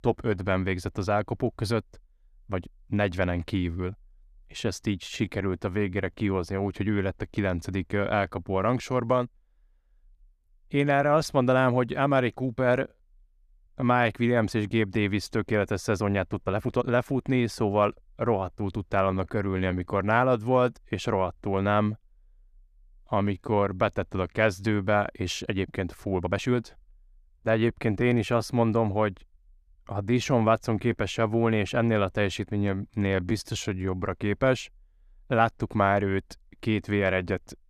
top 5-ben végzett az álkopók között, vagy 40-en kívül és ezt így sikerült a végére kihozni, úgyhogy ő lett a kilencedik elkapó a rangsorban. Én erre azt mondanám, hogy Amerik. Cooper Mike Williams és Gabe Davis tökéletes szezonját tudta lefutó, lefutni, szóval rohadtul tudtál annak örülni, amikor nálad volt, és rohadtul nem, amikor betetted a kezdőbe, és egyébként fullba besült. De egyébként én is azt mondom, hogy ha Dishon Watson képes javulni, és ennél a teljesítménynél biztos, hogy jobbra képes, láttuk már őt két vr egyet